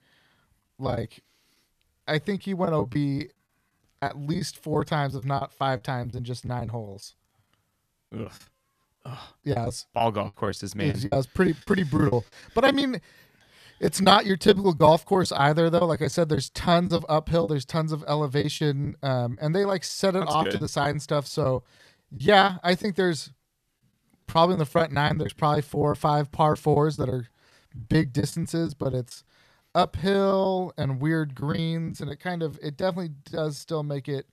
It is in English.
Like, I think he went OB at least four times, if not five times, in just nine holes. Ugh. Ugh. Yeah. Was, ball golf courses, man. It was, yeah, it's was pretty, pretty brutal. But, I mean it's not your typical golf course either though like i said there's tons of uphill there's tons of elevation um, and they like set it That's off good. to the side and stuff so yeah i think there's probably in the front nine there's probably four or five par fours that are big distances but it's uphill and weird greens and it kind of it definitely does still make it